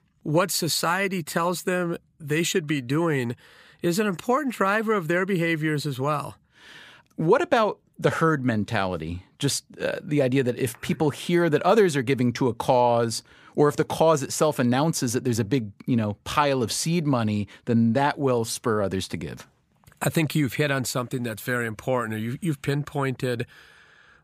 what society tells them they should be doing is an important driver of their behaviors as well. What about the herd mentality? Just uh, the idea that if people hear that others are giving to a cause, or if the cause itself announces that there's a big, you know, pile of seed money, then that will spur others to give. I think you've hit on something that's very important. You've, you've pinpointed